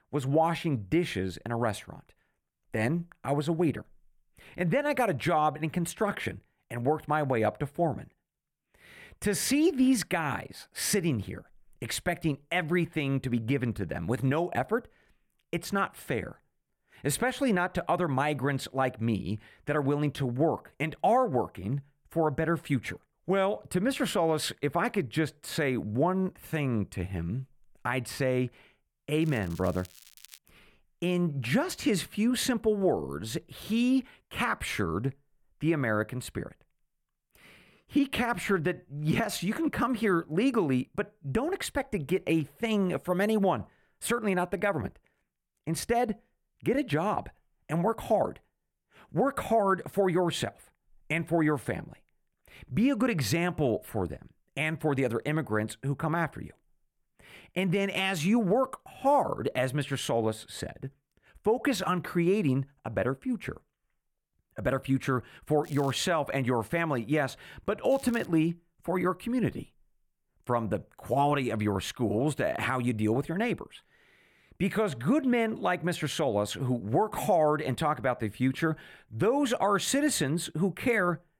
was washing dishes in a restaurant. Then I was a waiter. And then I got a job in construction and worked my way up to foreman. To see these guys sitting here expecting everything to be given to them with no effort, it's not fair, especially not to other migrants like me that are willing to work and are working for a better future. Well, to Mr. Solis, if I could just say one thing to him, I'd say, Amen, brother. In just his few simple words, he captured the American spirit. He captured that, yes, you can come here legally, but don't expect to get a thing from anyone, certainly not the government. Instead, get a job and work hard. Work hard for yourself and for your family. Be a good example for them and for the other immigrants who come after you. And then, as you work hard, as Mr. Solis said, focus on creating a better future a better future for yourself and your family yes but ultimately for your community from the quality of your schools to how you deal with your neighbors because good men like Mr. Solas who work hard and talk about the future those are citizens who care